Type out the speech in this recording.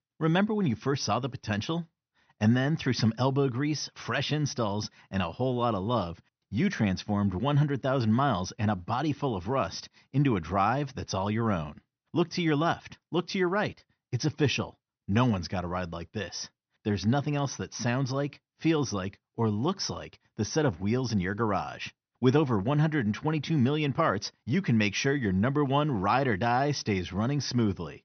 Remember when you first saw the potential? And then, through some elbow grease, fresh installs, and a whole lot of love, you transformed 100,000 miles and a body full of rust into a drive that's all your own. Look to your left, look to your right. It's official. No one's got a ride like this. There's nothing else that sounds like, feels like, or looks like the set of wheels in your garage. With over 122 million parts, you can make sure your number one ride or die stays running smoothly,